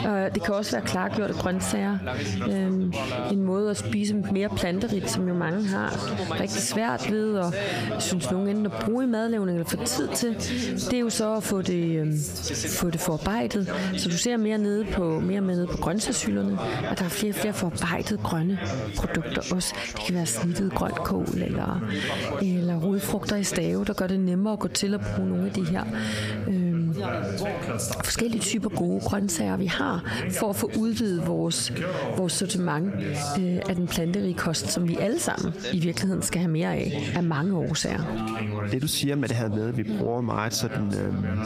Det kan også være klargjort grøntsager. Øhm, en måde at spise mere planterigt, som jo mange har rigtig svært ved, og synes nogen enten at bruge i madlavning, eller få tid til, det er jo så at få det... Øhm, få det forarbejdet. Så du ser mere nede på, mere, mere nede på grøntsagshylderne, at der er flere og flere forarbejdet grønne produkter også. Det kan være snittet grønt eller, eller rodfrugter i stave, der gør det nemmere at gå til at bruge nogle af de her øh, forskellige typer gode grøntsager, vi har, for at få udvidet vores, vores sortiment øh, af den planterige kost, som vi alle sammen i virkeligheden skal have mere af, af mange årsager. Det du siger med det her ved, at vi bruger meget sådan... Øh